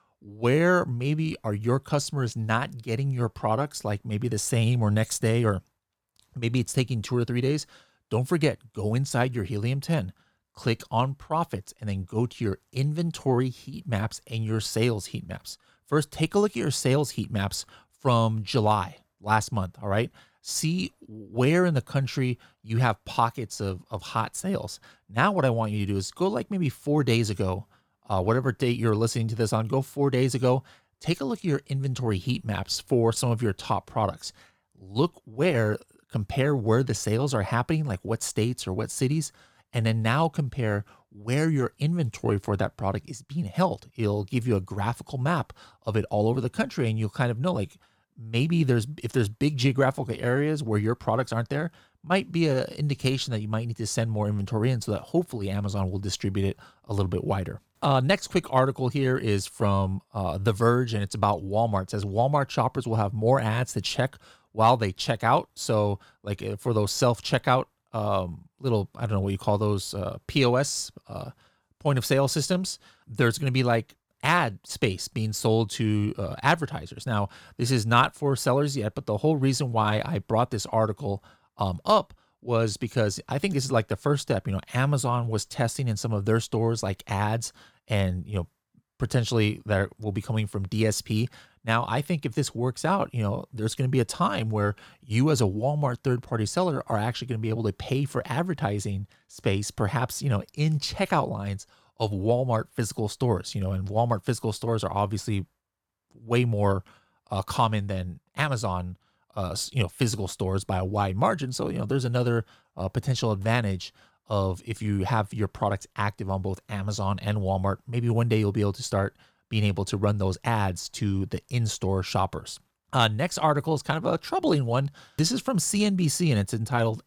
where maybe are your customers not getting your products like maybe the same or next day or maybe it's taking two or three days don't forget go inside your helium 10 Click on profits and then go to your inventory heat maps and your sales heat maps. First, take a look at your sales heat maps from July last month. All right. See where in the country you have pockets of, of hot sales. Now, what I want you to do is go like maybe four days ago, uh, whatever date you're listening to this on, go four days ago. Take a look at your inventory heat maps for some of your top products. Look where, compare where the sales are happening, like what states or what cities and then now compare where your inventory for that product is being held it'll give you a graphical map of it all over the country and you'll kind of know like maybe there's if there's big geographical areas where your products aren't there might be an indication that you might need to send more inventory in so that hopefully amazon will distribute it a little bit wider uh, next quick article here is from uh, the verge and it's about walmart it says walmart shoppers will have more ads to check while they check out so like for those self-checkout um, little—I don't know what you call those uh, POS uh, point of sale systems. There's going to be like ad space being sold to uh, advertisers. Now, this is not for sellers yet, but the whole reason why I brought this article um up was because I think this is like the first step. You know, Amazon was testing in some of their stores like ads, and you know. Potentially, that will be coming from DSP. Now, I think if this works out, you know, there's going to be a time where you, as a Walmart third-party seller, are actually going to be able to pay for advertising space, perhaps, you know, in checkout lines of Walmart physical stores. You know, and Walmart physical stores are obviously way more uh, common than Amazon, uh, you know, physical stores by a wide margin. So, you know, there's another uh, potential advantage of if you have your products active on both Amazon and Walmart maybe one day you'll be able to start being able to run those ads to the in-store shoppers. Uh, next article is kind of a troubling one. This is from CNBC and it's entitled